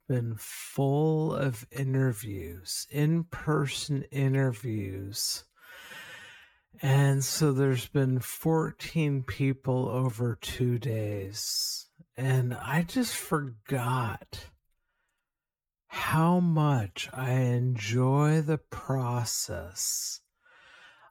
been full of interviews, in person interviews. And so there's been 14 people over two days. And I just forgot how much I enjoy the process.